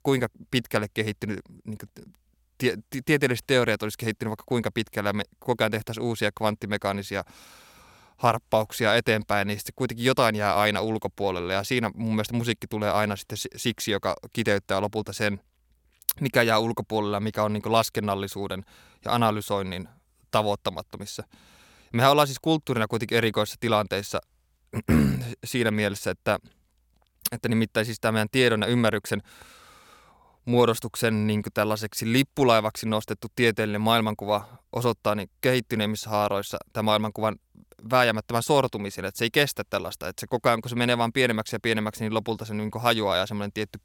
kuinka pitkälle kehittynyt, niin kuin tiete- tieteelliset teoriat olisivat kehittyneet vaikka kuinka pitkälle, ja me koko ajan tehtäisiin uusia kvanttimekaanisia harppauksia eteenpäin, niin sitten kuitenkin jotain jää aina ulkopuolelle ja siinä mun mielestä musiikki tulee aina sitten siksi, joka kiteyttää lopulta sen, mikä jää ulkopuolelle mikä on niin laskennallisuuden ja analysoinnin tavoittamattomissa. Mehän ollaan siis kulttuurina kuitenkin erikoissa tilanteissa siinä mielessä, että, että nimittäin siis tämä meidän tiedon ja ymmärryksen muodostuksen niinku tällaiseksi lippulaivaksi nostettu tieteellinen maailmankuva osoittaa niin haaroissa tämän maailmankuvan vääjämättömän sortumisen, että se ei kestä tällaista, että se koko ajan kun se menee vain pienemmäksi ja pienemmäksi, niin lopulta se niinku hajoaa ja tietty